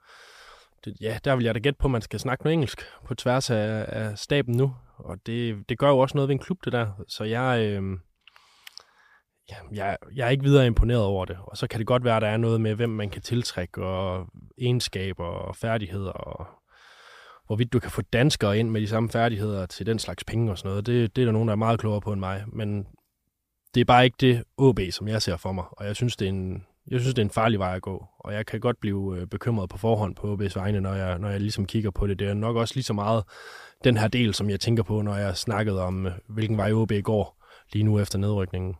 det, ja, der vil jeg da gætte på, at man skal snakke noget engelsk på tværs af, af, staben nu. Og det, det gør jo også noget ved en klub, det der. Så jeg, øhm, ja, jeg, jeg, er ikke videre imponeret over det. Og så kan det godt være, at der er noget med, hvem man kan tiltrække, og egenskaber og færdigheder og og hvorvidt du kan få danskere ind med de samme færdigheder til den slags penge og sådan noget. Det, det er der nogen, der er meget klogere på end mig. Men det er bare ikke det OB, som jeg ser for mig. Og jeg synes, det er en, jeg synes, det er en farlig vej at gå. Og jeg kan godt blive bekymret på forhånd på OB's vegne, når jeg, når jeg ligesom kigger på det. Det er nok også lige så meget den her del, som jeg tænker på, når jeg har snakket om, hvilken vej OB går lige nu efter nedrykningen.